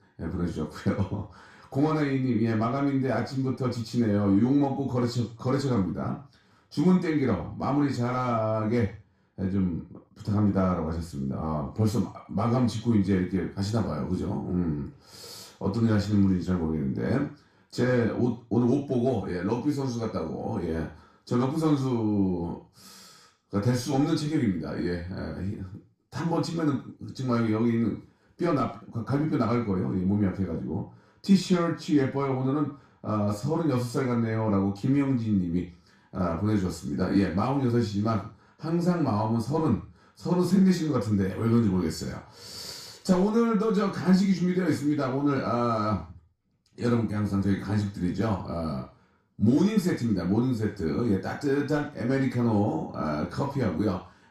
네. 예, 보내주셨고요. 공원아이님 예 마감인데 아침부터 지치네요. 욕 먹고 거래처 거래처 갑니다. 주문 땡기러 마무리 잘하게 좀 부탁합니다라고 하셨습니다. 아, 벌써 마감 직후 이제 이렇게 하시나 봐요. 그죠? 음, 어떤 일 하시는 분인지 잘 모르겠는데 제옷 오늘 옷 보고 예 럭비 선수 같다고 예저 럭비 선수가 될수 없는 체격입니다. 예. 한번 치면은, 정말 여기, 여기, 있는 뼈, 나, 갈비뼈 나갈 거래요. 예, 몸이 약해가지고. 티셔츠 예뻐요. 오늘은, 어, 서른 살 같네요. 라고 김영진 님이, 아 보내주셨습니다. 예, 마흔 여섯이지만, 항상 마음은 3른 서른 셋, 신것 같은데, 왜 그런지 모르겠어요. 자, 오늘도 저 간식이 준비되어 있습니다. 오늘, 아 여러분께 항상 저기 간식 들이죠 모닝 세트입니다. 모닝 세트, 예 따뜻한 아메리카노 커피하고요,